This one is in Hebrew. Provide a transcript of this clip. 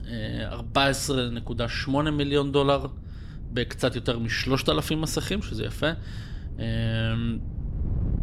14.8 מיליון דולר, בקצת יותר משלושת אלפים מסכים, שזה יפה,